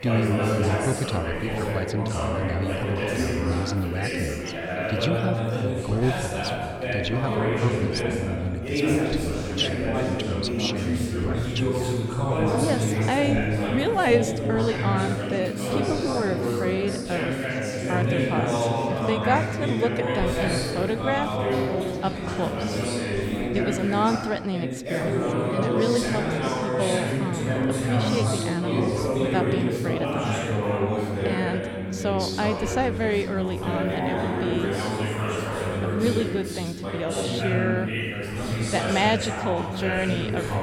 doing macro photography for quite some time, and now you have a book out Amazing Arachnids. Did you have a goal for this book? Did you have a purpose that you wanted this book to achieve in terms of sharing the knowledge you've gathered? Yes, I realized early on that people who were afraid of arthropods, if they got to look at them in a photograph up close, it was a non threatening experience, and it really helped the people um, appreciate the animals without being afraid of them. And so I decided very early on that it would be a really good thing to be able to share that magical journey of,